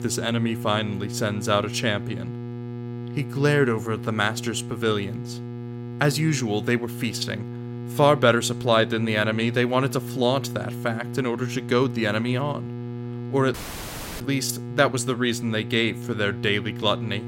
this enemy finally sends out a champion. He glared over at the master's pavilions. As usual, they were feasting. Far better supplied than the enemy, they wanted to flaunt that fact in order to goad the enemy on. Or at least, that was the reason they gave for their daily gluttony.